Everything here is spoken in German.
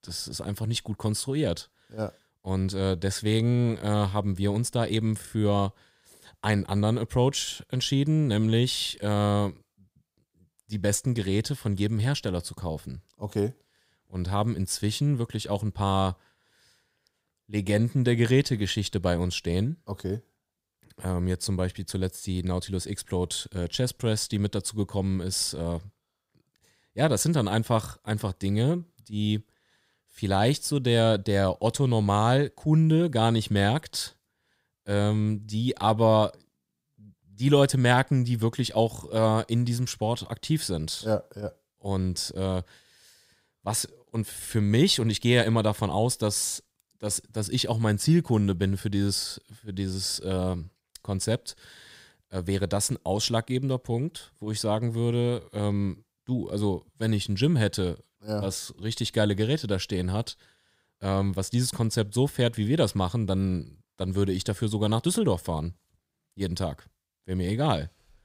das ist einfach nicht gut konstruiert. Ja. Und äh, deswegen äh, haben wir uns da eben für einen anderen Approach entschieden, nämlich äh, die besten Geräte von jedem Hersteller zu kaufen. Okay. Und haben inzwischen wirklich auch ein paar Legenden der Gerätegeschichte bei uns stehen. Okay. Ähm, jetzt zum Beispiel zuletzt die Nautilus Explode äh, Chess Press, die mit dazu gekommen ist. Äh ja, das sind dann einfach, einfach Dinge, die vielleicht so der der Otto Normalkunde gar nicht merkt ähm, die aber die Leute merken die wirklich auch äh, in diesem Sport aktiv sind ja, ja. und äh, was und für mich und ich gehe ja immer davon aus dass dass, dass ich auch mein Zielkunde bin für dieses für dieses äh, Konzept äh, wäre das ein ausschlaggebender Punkt wo ich sagen würde ähm, du also wenn ich ein Gym hätte was ja. richtig geile Geräte da stehen hat, ähm, was dieses Konzept so fährt, wie wir das machen, dann, dann würde ich dafür sogar nach Düsseldorf fahren. Jeden Tag. Wäre mir egal.